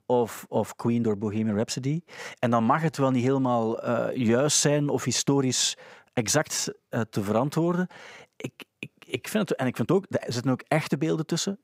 Of, of Queen door Bohemian Rhapsody. En dan mag het wel niet helemaal uh, juist zijn of historisch. Exact te verantwoorden. Ik, ik, ik, vind het, en ik vind het ook, er zitten ook echte beelden tussen.